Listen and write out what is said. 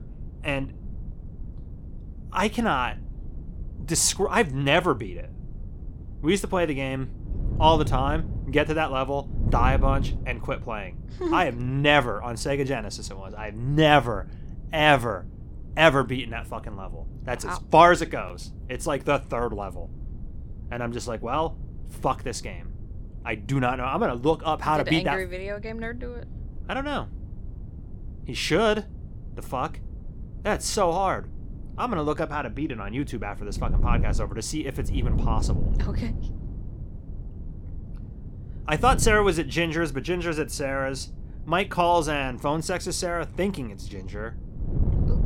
And I cannot describe. I've never beat it. We used to play the game all the time. Get to that level, die a bunch, and quit playing. I have never, on Sega Genesis, it was. I've never, ever, ever beaten that fucking level. That's wow. as far as it goes. It's like the third level. And I'm just like, well, fuck this game. I do not know. I'm gonna look up how Did to beat the angry that. The video f- game nerd do it. I don't know. He should. The fuck. That's so hard. I'm gonna look up how to beat it on YouTube after this fucking podcast over to see if it's even possible. Okay. I thought Sarah was at Ginger's, but Ginger's at Sarah's. Mike calls and phone sexes Sarah, thinking it's Ginger.